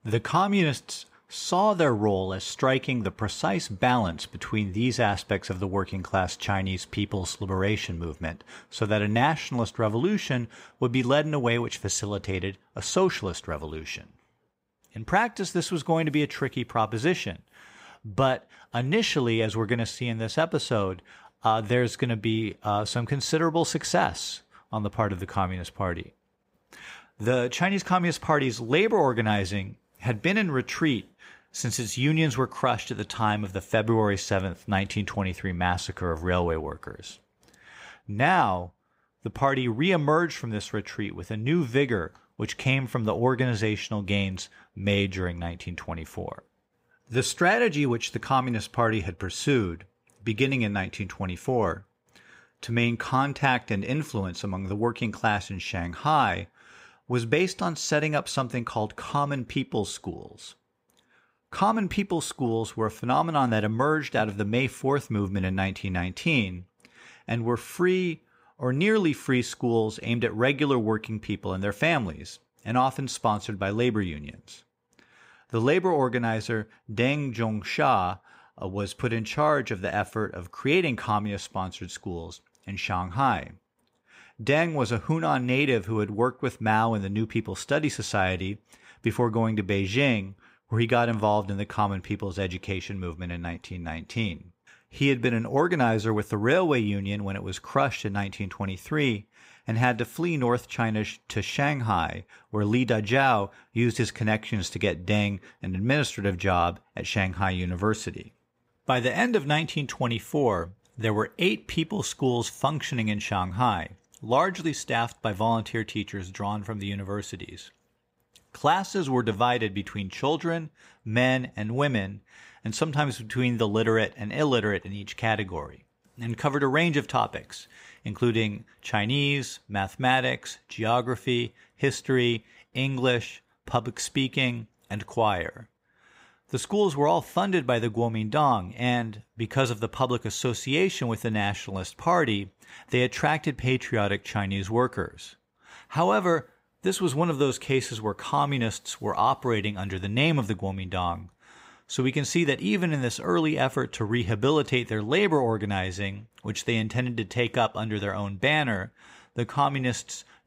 the communists saw their role as striking the precise balance between these aspects of the working class Chinese people's liberation movement so that a nationalist revolution would be led in a way which facilitated a socialist revolution. In practice, this was going to be a tricky proposition. But initially, as we're going to see in this episode, uh, there's going to be uh, some considerable success on the part of the Communist Party. The Chinese Communist Party's labor organizing had been in retreat since its unions were crushed at the time of the February 7, 1923 massacre of railway workers. Now, the party re-emerged from this retreat with a new vigor, which came from the organizational gains made during 1924. The strategy which the Communist Party had pursued, beginning in 1924, to main contact and influence among the working class in Shanghai was based on setting up something called common people schools. Common people schools were a phenomenon that emerged out of the May 4th movement in 1919 and were free or nearly free schools aimed at regular working people and their families and often sponsored by labor unions. The labor organizer Deng Zhongsha was put in charge of the effort of creating communist sponsored schools in Shanghai. Deng was a Hunan native who had worked with Mao in the New People's Study Society before going to Beijing. Where he got involved in the common people's education movement in 1919. He had been an organizer with the railway union when it was crushed in 1923, and had to flee North China to Shanghai, where Li Dajiao used his connections to get Deng an administrative job at Shanghai University. By the end of 1924, there were eight people schools functioning in Shanghai, largely staffed by volunteer teachers drawn from the universities. Classes were divided between children, men, and women, and sometimes between the literate and illiterate in each category, and covered a range of topics, including Chinese, mathematics, geography, history, English, public speaking, and choir. The schools were all funded by the Guomindang, and because of the public association with the Nationalist Party, they attracted patriotic Chinese workers. However, this was one of those cases where communists were operating under the name of the guomindang. so we can see that even in this early effort to rehabilitate their labor organizing, which they intended to take up under their own banner, the communists